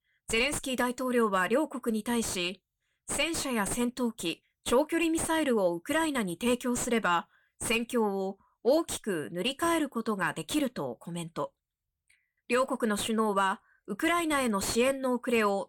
ゼレンスキー大統領は両国に対し、戦車や戦闘機、長距離ミサイルをウクライナに提供すれば、戦況を大きく塗り替えることができるとコメント。両国の首脳は、ウクライナへの支援の遅れを